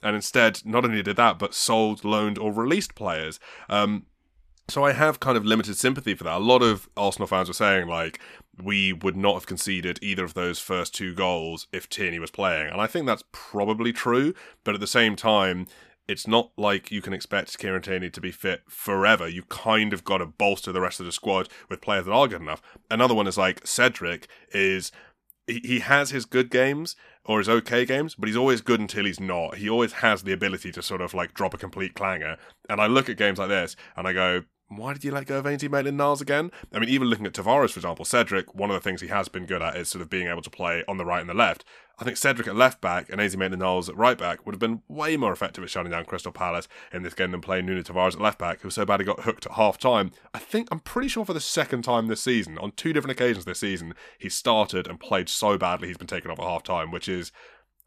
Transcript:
and instead not only did that, but sold, loaned, or released players. Um, so I have kind of limited sympathy for that. A lot of Arsenal fans were saying like we would not have conceded either of those first two goals if Tierney was playing, and I think that's probably true. But at the same time, it's not like you can expect Kieran Tierney to be fit forever. You kind of got to bolster the rest of the squad with players that are good enough. Another one is like Cedric is he has his good games or his okay games, but he's always good until he's not. He always has the ability to sort of like drop a complete clanger. And I look at games like this and I go. Why did you let go of AZ Maitland Niles again? I mean, even looking at Tavares, for example, Cedric, one of the things he has been good at is sort of being able to play on the right and the left. I think Cedric at left back and AZ Maitland Niles at right back would have been way more effective at shutting down Crystal Palace in this game than playing Nuno Tavares at left back, who was so badly got hooked at half time. I think, I'm pretty sure, for the second time this season, on two different occasions this season, he started and played so badly he's been taken off at half time, which is,